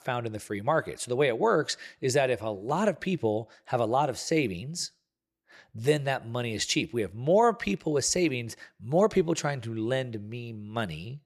found in the free market. So the way it works is that if a lot of people have a lot of savings, then that money is cheap. We have more people with savings, more people trying to lend me money.